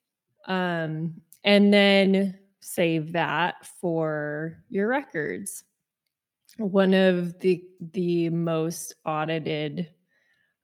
um, and then save that for your records one of the, the most audited